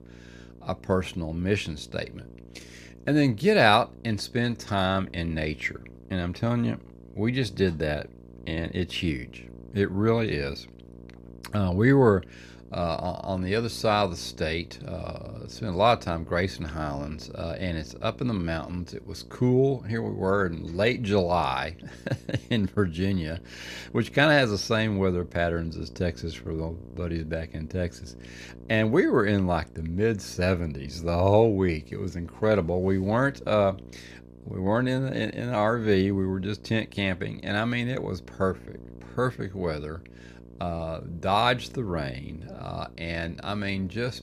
a personal mission statement. And then get out and spend time in nature. And I'm telling you, we just did that, and it's huge. It really is. Uh, we were. Uh, on the other side of the state, uh, spent a lot of time Grayson Highlands, uh, and it's up in the mountains. It was cool. Here we were in late July in Virginia, which kind of has the same weather patterns as Texas for the buddies back in Texas. And we were in like the mid seventies the whole week. It was incredible. We weren't uh, we weren't in, in, in an RV. We were just tent camping, and I mean, it was perfect perfect weather. Uh, dodge the rain. Uh, and I mean, just